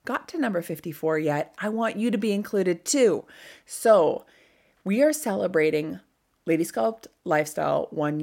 got to number 54 yet. I want you to be included too. So, we are celebrating Lady Sculpt Lifestyle